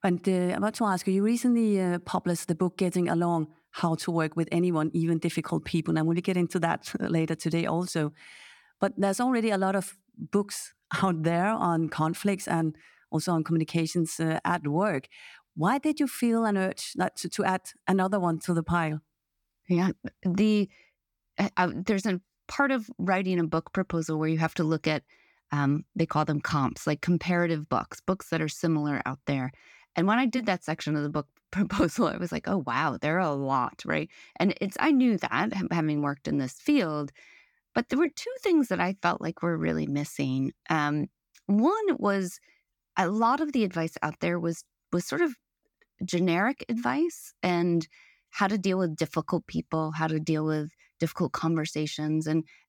And uh, I'm about to ask you: You recently uh, published the book "Getting Along: How to Work with Anyone, Even Difficult People." And we'll get into that later today, also. But there's already a lot of books out there on conflicts and also on communications uh, at work. Why did you feel an urge not to to add another one to the pile? Yeah, the uh, there's a part of writing a book proposal where you have to look at um, they call them comps, like comparative books, books that are similar out there. And when I did that section of the book proposal, I was like, "Oh wow, there are a lot, right?" And it's—I knew that, having worked in this field. But there were two things that I felt like were really missing. Um, one was a lot of the advice out there was was sort of generic advice and how to deal with difficult people, how to deal with difficult conversations and